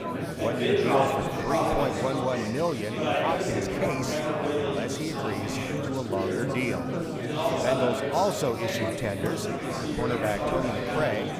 one-year deal for 3.11 million in Hopkins' case, unless he agrees to a longer deal. The Bengals also issued tenders to cornerback Tony McRae,